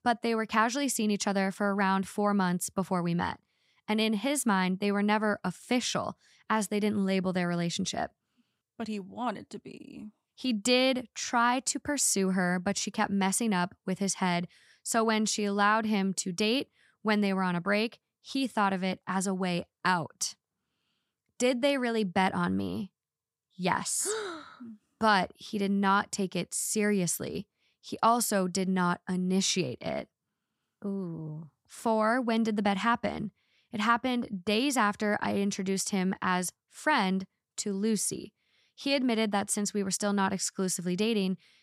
but they were casually seeing each other for around four months before we met. And in his mind, they were never official as they didn't label their relationship. But he wanted to be. He did try to pursue her, but she kept messing up with his head. So when she allowed him to date when they were on a break, he thought of it as a way out. Did they really bet on me? yes but he did not take it seriously he also did not initiate it ooh for when did the bet happen it happened days after i introduced him as friend to lucy he admitted that since we were still not exclusively dating